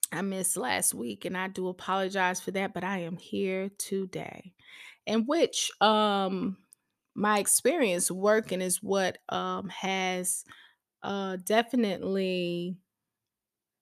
I missed last week and I do apologize for that but I am here today. And which um my experience working is what um has uh definitely